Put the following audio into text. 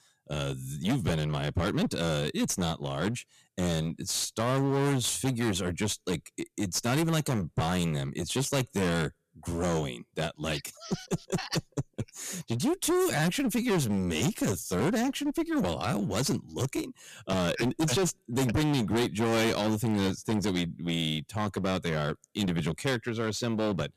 uh, th- you've been in my apartment. Uh, it's not large. And Star Wars figures are just like, it's not even like I'm buying them, it's just like they're growing that like did you two action figures make a third action figure while I wasn't looking uh and it's just they bring me great joy all the things that things that we we talk about they are individual characters are a symbol but